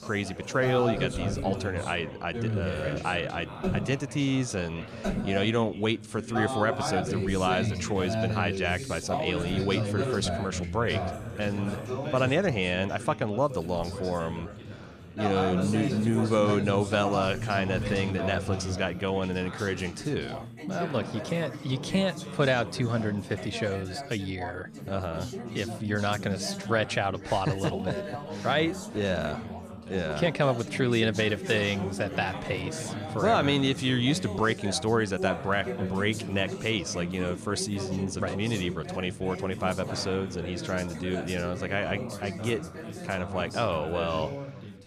betrayal. You got these alternate i i i identities, and you know, you don't wait for three or four episodes to realize that Troy's been hijacked by some alien. You wait for the first commercial break. And but on the other hand, I fucking love the long form, you know, new, nouveau novella kind of thing that Netflix has got going and encouraging too. Well, look, you can't you can't put out two hundred and fifty shows a year. Uh huh. If you're not going to stretch out a plot a little bit, right? Yeah, yeah. Can't come up with truly innovative things at that pace. Forever. Well, I mean, if you're used to breaking stories at that bra- breakneck pace, like you know, first seasons of right. Community were 24, 25 episodes, and he's trying to do it. You know, it's like I, I, I get kind of like, oh well,